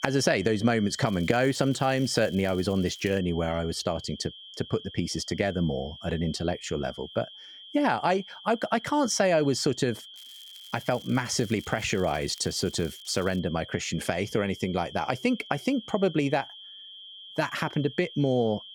as I say, those moments come and go sometimes, certainly, I was on this journey where I was starting to to put the pieces together more at an intellectual level but yeah. I, I, I can't say I was sort of, I felt massively pressurized to sort of surrender my Christian faith or anything like that. I think, I think probably that, that happened a bit more